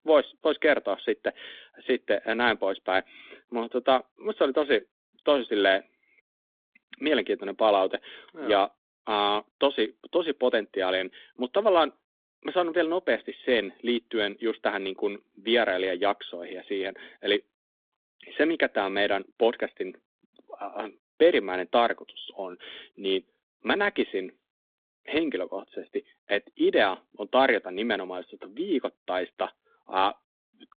vois, vois kertoa sitten, sitten ja näin poispäin. Mutta tota, se oli tosi, tosi Mielenkiintoinen palaute Joo. ja a, tosi, tosi potentiaalinen, mutta tavallaan mä sanon vielä nopeasti sen liittyen just tähän niin kun, jaksoihin ja siihen. Eli se, mikä tämä meidän podcastin perimmäinen tarkoitus on, niin mä näkisin henkilökohtaisesti, että idea on tarjota nimenomaan viikottaista, viikoittaista